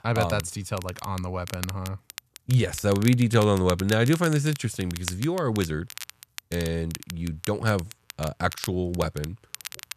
I bet um, that's detailed like on the weapon, huh? Yes, that would be detailed on the weapon. Now I do find this interesting because if you are a wizard and you don't have an uh, actual weapon